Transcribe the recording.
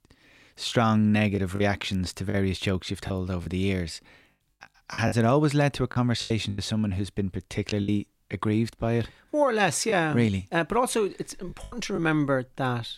strong negative reactions to various jokes you've told over the years. Has it always led to a conversation to someone who's been particularly aggrieved by it? More or less, yeah. Really? Uh, but also, it's important to remember that.